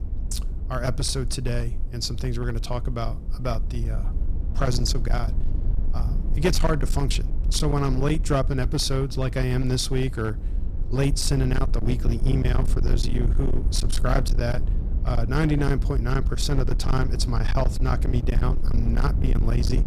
our episode today, and some things we're going to talk about about the uh, presence of God. Uh, it gets hard to function, so when I'm late dropping episodes like I am this week, or late sending out the weekly email for those of you who subscribe to that, uh, 99.9% of the time it's my health knocking me down. I'm not being lazy,